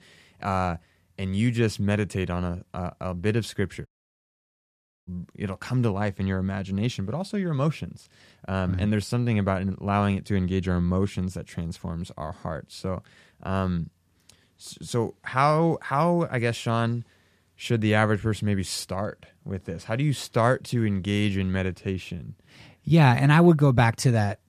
uh, and you just meditate on a, a, a bit of scripture, it'll, it'll come to life in your imagination, but also your emotions. Um, mm-hmm. And there's something about allowing it to engage our emotions that transforms our hearts. So um, So how, how, I guess, Sean, should the average person maybe start? with this how do you start to engage in meditation yeah and i would go back to that